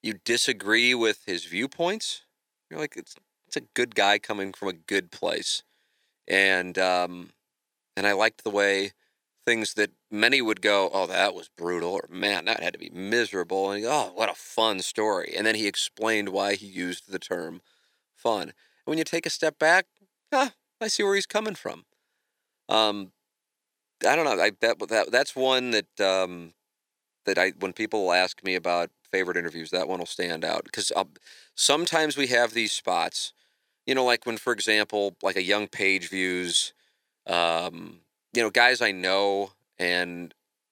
you disagree with his viewpoints, you're like it's it's a good guy coming from a good place, and um, and I liked the way. Things that many would go, oh, that was brutal, or man, that had to be miserable, and go, oh, what a fun story! And then he explained why he used the term "fun." And When you take a step back, huh? Ah, I see where he's coming from. Um, I don't know. I bet that that's one that um that I when people ask me about favorite interviews, that one will stand out because um, sometimes we have these spots, you know, like when, for example, like a young page views, um. You know, guys I know, and,